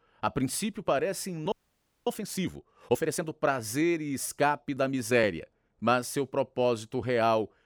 a princípio parece inofensivo, oferecendo prazer e escape da miséria, mas seu propósito real